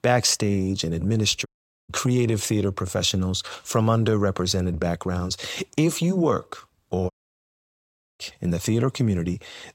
backstage and administrative and creative theatre professionals from underrepresented backgrounds. If you work or in the theater community.